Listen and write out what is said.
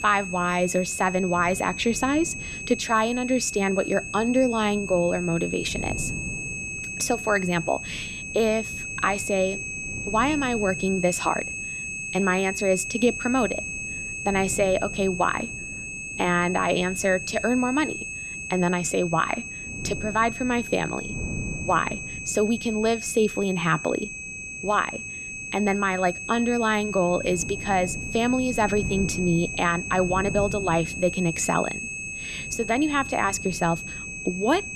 whys or seven whys exercise to try and understand what your underlying goal or motivation is. So, for example, if I say, Why am I working this hard? And my answer is to get promoted. Then I say, Okay, why? And I answer to earn more money. And then I say, Why? To provide for my family. Why? So we can live safely and happily why and then my like underlying goal is because family is everything to me and i want to build a life they can excel in so then you have to ask yourself what